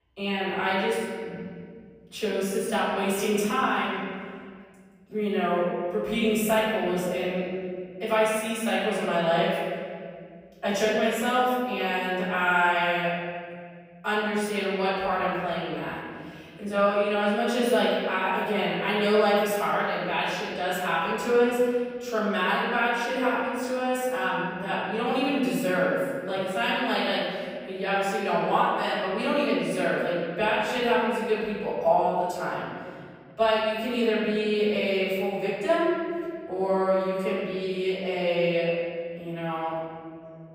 And I just chose to stop wasting time, you know, repeating cycles. And if I see cycles in my life, I check myself and I understand what part I'm playing in that. And so, you know, as much as like I again, I know life is hard and bad shit does happen to us, traumatic bad shit happens to us, um, that we don't even deserve. Like it's not even like like obviously we don't want them, but we don't even deserve. Like bad shit happens to good people all the time. But you can either be a full victim or you can be a, you know,